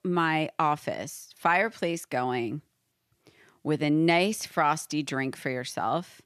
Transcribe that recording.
my office, fireplace going with a nice frosty drink for yourself